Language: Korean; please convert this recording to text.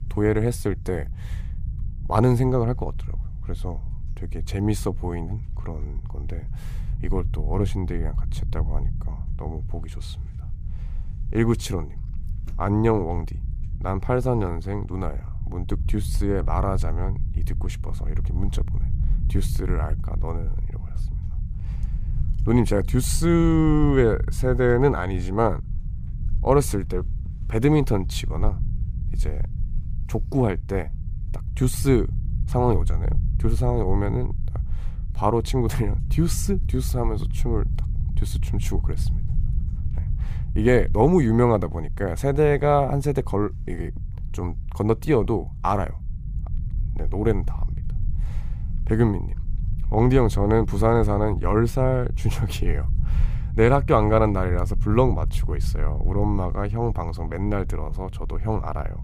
도예를 했을 때 많은 생각을 할것 같더라고요. 그래서 되게 재밌어 보이는 그런 건데 이걸 또 어르신들이랑 같이 했다고 하니까 너무 보기 좋습니다. 1975님 안녕 웡디 난 84년생 누나야 문득 듀스에 말하자면 이 듣고 싶어서 이렇게 문자 보내 듀스를 알까? 너는? 이러고 왔습니다 누님 제가 듀스의 세대는 아니지만 어렸을 때, 배드민턴 치거나, 이제, 족구할 때, 딱, 듀스 상황이 오잖아요? 듀스 상황이 오면은, 바로 친구들이랑, 듀스? 듀스 하면서 춤을, 딱, 듀스 춤추고 그랬습니다. 네. 이게 너무 유명하다 보니까, 세대가 한 세대 걸, 이게 좀 건너뛰어도 알아요. 네, 노래는 다 압니다. 백은민님 엉디 형, 저는 부산에 사는 10살 준혁이에요. 내일 학교 안 가는 날이라서 블럭 맞추고 있어요. 우리 엄마가 형 방송 맨날 들어서 저도 형 알아요.